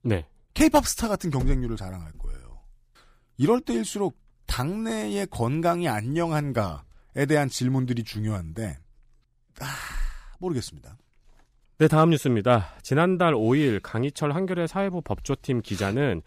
케이팝 네. 스타 같은 경쟁률을 자랑할 거예요. 이럴 때일수록 당내의 건강이 안녕한가에 대한 질문들이 중요한데 아, 모르겠습니다. 네 다음 뉴스입니다. 지난달 5일 강희철 한겨레 사회부 법조팀 기자는